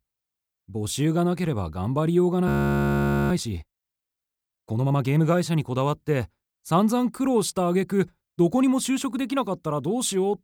募集がなければ頑張りようがないしこのままゲーム会社にこだわってさんざん苦労した挙句どこにも就職できなかったらどうしよう